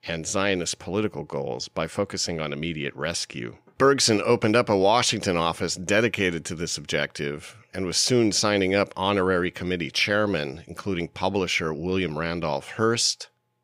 and Zionist political goals by focusing on immediate rescue. Bergson opened up a Washington office dedicated to this objective and was soon signing up honorary committee chairmen, including publisher William Randolph Hearst,